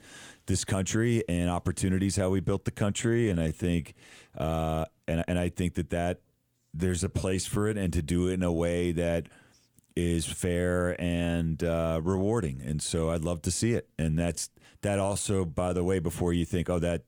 this country and opportunities how we built the country and i think uh and and i think that that there's a place for it and to do it in a way that is fair and uh, rewarding and so i'd love to see it and that's that also by the way before you think oh that